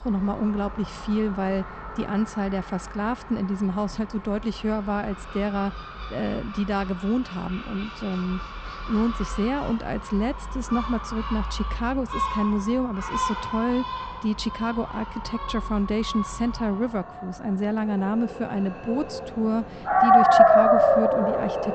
nochmal unglaublich viel, weil die Anzahl der Versklavten in diesem Haushalt so deutlich höher war als derer, äh, die da gewohnt haben. Und ähm, Lohnt sich sehr. Und als letztes nochmal zurück nach Chicago. Es ist kein Museum, aber es ist so toll. Die Chicago Architecture Foundation Center River Cruise, ein sehr langer Name für eine Bootstour, die durch Chicago führt und die